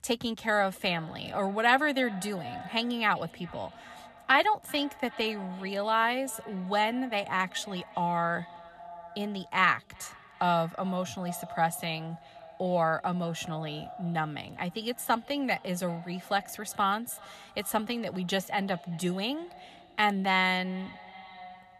taking care of family or whatever they're doing, hanging out with people, I don't think that they realize when they actually are in the act. Of emotionally suppressing or emotionally numbing. I think it's something that is a reflex response. It's something that we just end up doing. And then